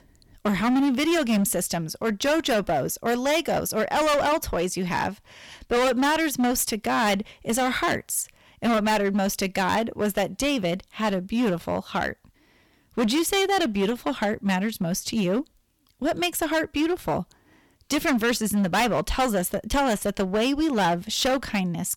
or how many video game systems, or JoJo bows, or Legos, or LOL toys you have. But what matters most to God is our hearts, and what mattered most to God was that David had a beautiful heart. Would you say that a beautiful heart matters most to you? What makes a heart beautiful? different verses in the Bible tells us that, tell us that the way we love, show kindness,